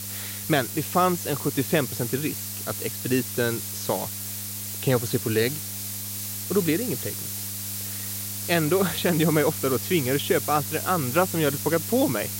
Men det fanns en 75 risk att expediten sa ”Kan jag få se på lägg? och då blev det ingen playboy. Ändå kände jag mig ofta då tvingad att köpa allt det andra som jag hade plockat på mig.